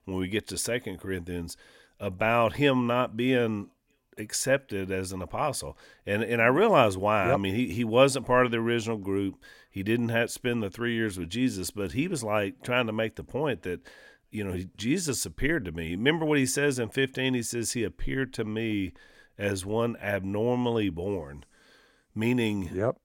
when we get to Second Corinthians about him not being accepted as an apostle, and and I realize why. Yep. I mean, he, he wasn't part of the original group. He didn't have spend the three years with Jesus, but he was like trying to make the point that, you know, Jesus appeared to me. Remember what he says in fifteen. He says he appeared to me as one abnormally born. Meaning, yep.